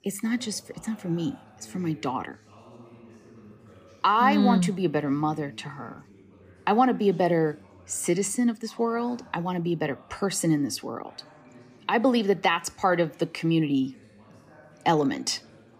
it's not just for, it's not for me; it's for my daughter. I want to be a better mother to her. I want to be a better citizen of this world. I want to be a better person in this world. I believe that that's part of the community element